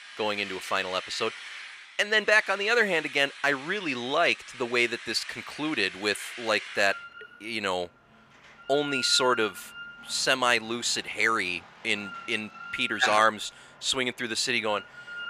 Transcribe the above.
going into a final episode and then back on the other hand again i really liked the way that this concluded with like that you know only sort of semi lucid harry in in peter's yeah. arms swinging through the city going